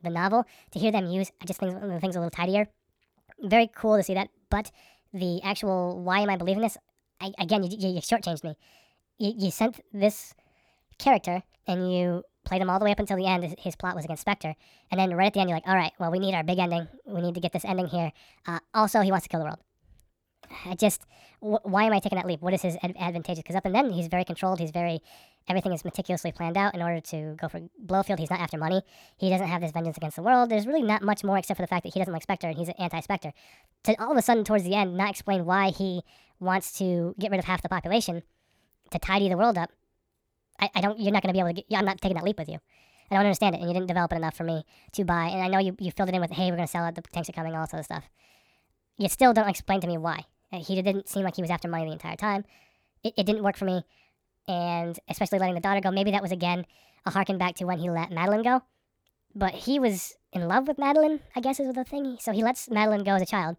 the novel to hear them use. I just things the things a little tidier, very cool to see that. But the actual why am I believing this? I again you, you, you shortchanged me. You, you sent this character and you played him all the way up until the end. His, his plot was against Spectre, and then right at the end, you're like, All right, well, we need our big ending. We need to get this ending here. Uh, also, he wants to kill the world. I just. Wh- why am I taking that leap? What is his ad- advantage? Because up and then, he's very controlled. He's very. Everything is meticulously planned out in order to go for Blowfield. He's not after money. He doesn't have this vengeance against the world. There's really not much more except for the fact that he doesn't like Spectre and he's an anti Spectre. To all of a sudden, towards the end, not explain why he wants to get rid of half the population to tidy the world up i I don't you're not gonna be able to get, I'm not taking that leap with you. I don't understand it and you didn't develop it enough for me to buy and I know you you filled it in with hey, we're gonna sell out the tanks are coming, all sorts of stuff. You still don't explain to me why he didn't seem like he was after money the entire time it it didn't work for me. And especially letting the daughter go, maybe that was again a hearken back to when he let Madeline go. But he was in love with Madeline, I guess, is the thing. So he lets Madeline go as a child